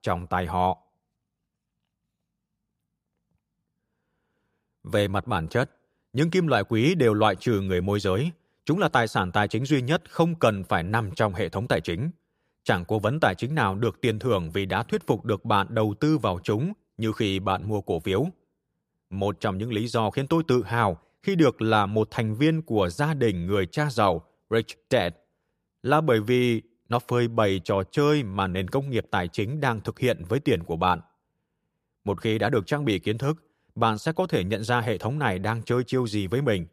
trong tay họ. Về mặt bản chất, những kim loại quý đều loại trừ người môi giới, chúng là tài sản tài chính duy nhất không cần phải nằm trong hệ thống tài chính. Chẳng cố vấn tài chính nào được tiền thưởng vì đã thuyết phục được bạn đầu tư vào chúng, như khi bạn mua cổ phiếu. Một trong những lý do khiến tôi tự hào khi được là một thành viên của gia đình người cha giàu Rich Dad, là bởi vì nó phơi bày trò chơi mà nền công nghiệp tài chính đang thực hiện với tiền của bạn. Một khi đã được trang bị kiến thức, bạn sẽ có thể nhận ra hệ thống này đang chơi chiêu gì với mình